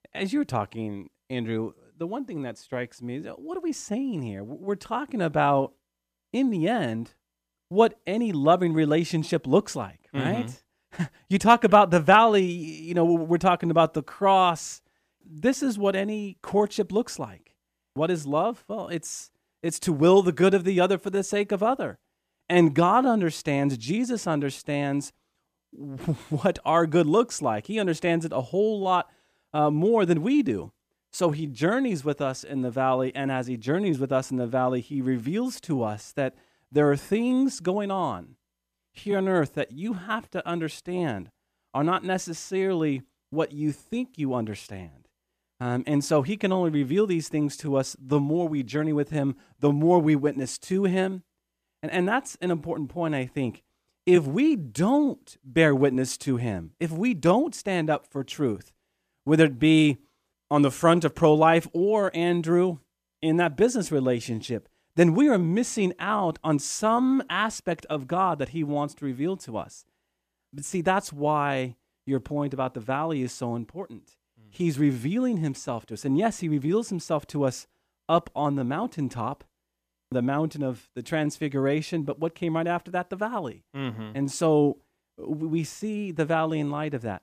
as you were talking, andrew, the one thing that strikes me is what are we saying here? we're talking about in the end what any loving relationship looks like right mm-hmm. you talk about the valley you know we're talking about the cross this is what any courtship looks like what is love well it's, it's to will the good of the other for the sake of other and god understands jesus understands what our good looks like he understands it a whole lot uh, more than we do so he journeys with us in the valley, and as he journeys with us in the valley, he reveals to us that there are things going on here on earth that you have to understand are not necessarily what you think you understand. Um, and so he can only reveal these things to us the more we journey with him, the more we witness to him. And, and that's an important point, I think. If we don't bear witness to him, if we don't stand up for truth, whether it be on the front of pro life, or Andrew in that business relationship, then we are missing out on some aspect of God that he wants to reveal to us. But see, that's why your point about the valley is so important. Mm-hmm. He's revealing himself to us. And yes, he reveals himself to us up on the mountaintop, the mountain of the transfiguration, but what came right after that, the valley. Mm-hmm. And so we see the valley in light of